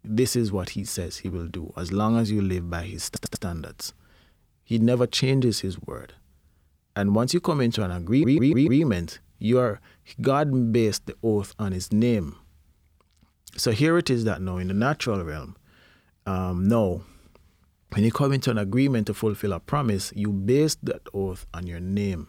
This is what he says he will do as long as you live by his standards. He never changes his word. And once you come into an agreement, you are God based the oath on his name. So here it is that now in the natural realm, um, no, when you come into an agreement to fulfill a promise, you base that oath on your name.